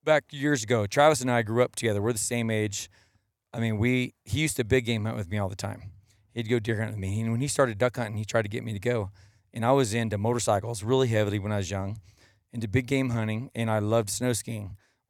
back years ago, Travis and I grew up together. We're the same age. I mean, we he used to big game hunt with me all the time. He'd go deer hunting with me. And when he started duck hunting, he tried to get me to go. And I was into motorcycles really heavily when I was young, into big game hunting, and I loved snow skiing.